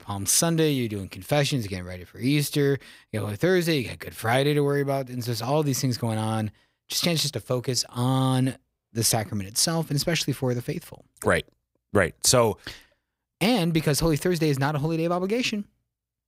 Palm Sunday, you're doing confessions, you're getting ready for Easter, you got Holy Thursday, you got Good Friday to worry about, and so there's all these things going on. Just chances just to focus on the sacrament itself and especially for the faithful. Right. Right. So and because Holy Thursday is not a holy day of obligation.